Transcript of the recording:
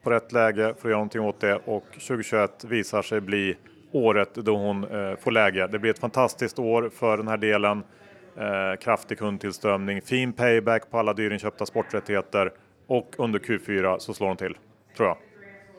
på rätt läge för att göra någonting åt det och 2021 visar sig bli året då hon eh, får läge. Det blir ett fantastiskt år för den här delen. Eh, kraftig kundtillströmning, fin payback på alla dyrinköpta sporträttigheter. Och under Q4 så slår de till, tror jag.